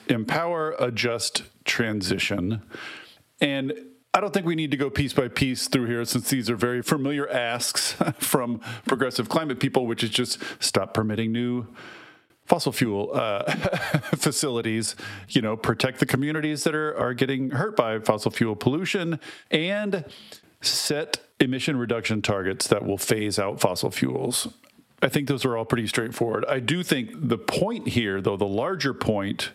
empower adjust transition and i don't think we need to go piece by piece through here since these are very familiar asks from progressive climate people which is just stop permitting new fossil fuel uh, facilities you know protect the communities that are, are getting hurt by fossil fuel pollution and set Emission reduction targets that will phase out fossil fuels. I think those are all pretty straightforward. I do think the point here, though, the larger point